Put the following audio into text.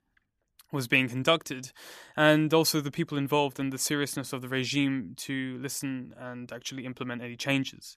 Was being conducted, and also the people involved and in the seriousness of the regime to listen and actually implement any changes,